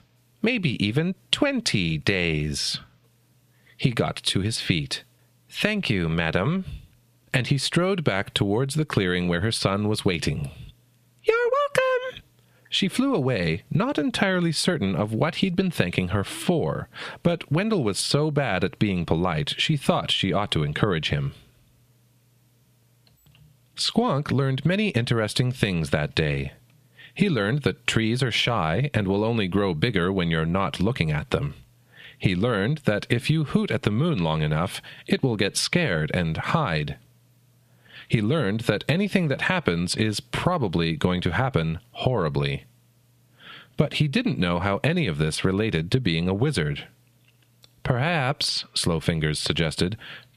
maybe even twenty days. He got to his feet. Thank you, madam, and he strode back towards the clearing where her son was waiting. You're welcome. She flew away, not entirely certain of what he'd been thanking her for, but Wendell was so bad at being polite she thought she ought to encourage him. Squonk learned many interesting things that day. He learned that trees are shy and will only grow bigger when you're not looking at them. He learned that if you hoot at the moon long enough, it will get scared and hide. He learned that anything that happens is probably going to happen horribly. But he didn't know how any of this related to being a wizard. Perhaps, Slowfingers suggested,